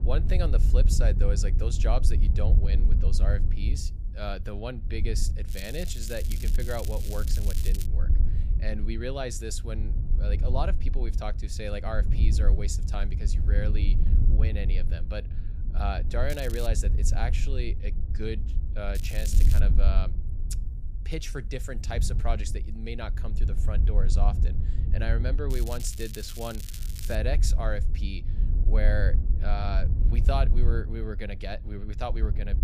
one thing on the flip side, though, is like those jobs that you don't win with those RFPs. Uh, the one biggest advantage is that you can figure out what works and what didn't work. And we realized this when, like, a lot of people we've talked to say, like, RFPs are a waste of time because you rarely win any of them. But uh, Daria and I realized that it's actually a good uh, chance to kind of, um, Pitch for different types of projects that may not come through the front door as often. And I remember we once did this one FedEx RFP where uh, we thought we were we were gonna get we we thought we were gonna